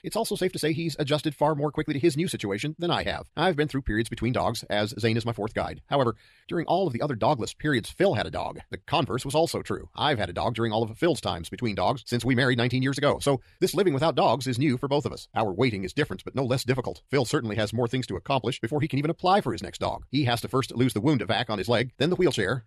it's also safe to say he's adjusted far more quickly to his new situation than I have. I've been through periods between dogs, as Zane is my fourth guide. However, during all of the other dogless periods phil had a dog. the converse was also true. i've had a dog during all of phil's times between dogs since we married nineteen years ago. so this living without dogs is new for both of us. our waiting is different but no less difficult. phil certainly has more things to accomplish before he can even apply for his next dog. he has to first lose the wound vac on his leg, then the wheelchair,